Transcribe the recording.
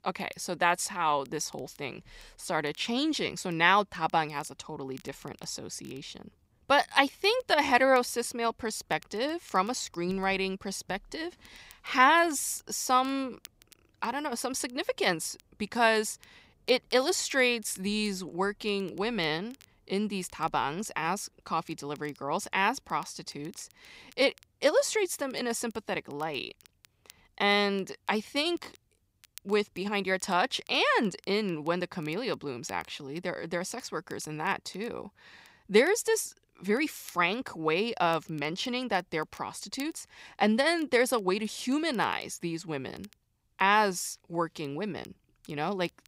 Okay, so that's how this whole thing started changing. So now tabang has a totally different association. But I think the hetero cis, male perspective, from a screenwriting perspective, has some, I don't know, some significance because it illustrates these working women in these tabangs as coffee delivery girls, as prostitutes. It illustrates them in a sympathetic light. And I think with behind your touch and in when the camellia blooms actually there there are sex workers in that too there is this very frank way of mentioning that they're prostitutes and then there's a way to humanize these women as working women you know like